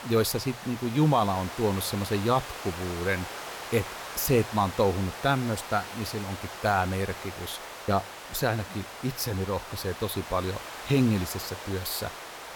joissa sit niinku Jumala on tuonut semmoisen jatkuvuuden, että se, että mä oon touhunut tämmöistä, niin sillä onkin tämä merkitys ja se ainakin itseni rohkaisee tosi paljon hengellisessä työssä,